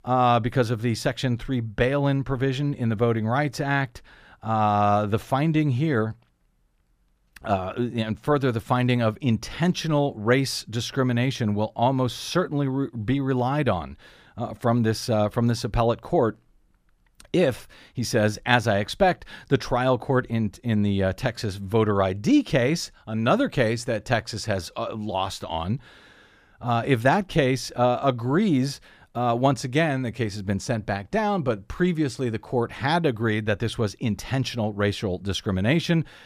uh, because of the section 3 bail-in provision in the voting rights act. Uh, the finding here, uh, and further, the finding of intentional race discrimination will almost certainly re- be relied on uh, from this uh, from this appellate court if he says, as I expect, the trial court in in the uh, Texas voter ID case, another case that Texas has uh, lost on, uh, if that case uh, agrees, uh, once again, the case has been sent back down, but previously the court had agreed that this was intentional racial discrimination.